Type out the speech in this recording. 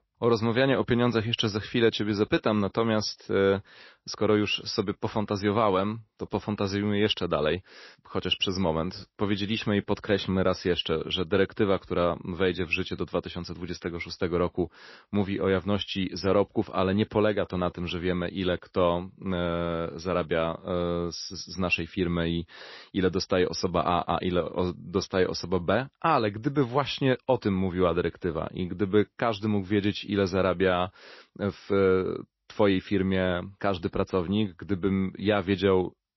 O rozmawianie o pieniądzach jeszcze za chwilę Ciebie zapytam, natomiast. Y- skoro już sobie pofantazjowałem, to pofantazjujmy jeszcze dalej, chociaż przez moment. Powiedzieliśmy i podkreślmy raz jeszcze, że dyrektywa, która wejdzie w życie do 2026 roku, mówi o jawności zarobków, ale nie polega to na tym, że wiemy ile kto e, zarabia e, z, z naszej firmy i ile dostaje osoba A, a ile o, dostaje osoba B, ale gdyby właśnie o tym mówiła dyrektywa i gdyby każdy mógł wiedzieć, ile zarabia w... Twojej firmie, każdy pracownik, gdybym ja wiedział,